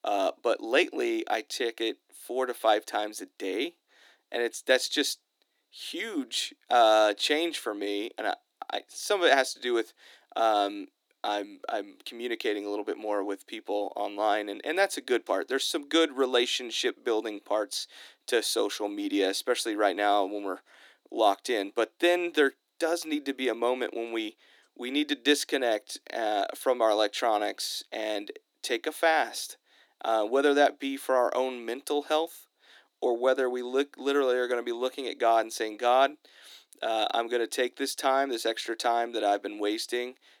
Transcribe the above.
uh, but lately, I take it four to five times a day. And it's that's just huge uh change for me. And I, I some of it has to do with um I'm I'm communicating a little bit more with people online and, and that's a good part. There's some good relationship building parts to social media, especially right now when we're locked in. But then there does need to be a moment when we, we need to disconnect uh, from our electronics and take a fast. Uh, whether that be for our own mental health or whether we look literally are going to be looking at God and saying God uh, I'm gonna take this time this extra time that I've been wasting